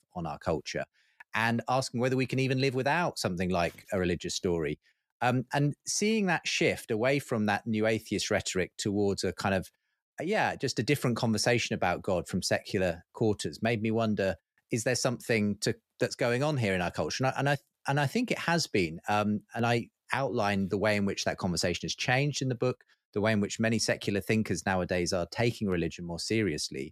on our culture, and asking whether we can even live without something like a religious story. Um, and seeing that shift away from that new atheist rhetoric towards a kind of, a, yeah, just a different conversation about God from secular quarters made me wonder is there something to, that's going on here in our culture? And I, and I, and I think it has been. Um, and I outlined the way in which that conversation has changed in the book the way in which many secular thinkers nowadays are taking religion more seriously